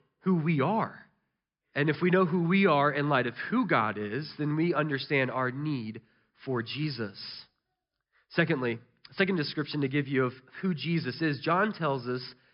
who we are. And if we know who we are in light of who God is, then we understand our need. For Jesus. Secondly, second description to give you of who Jesus is John tells us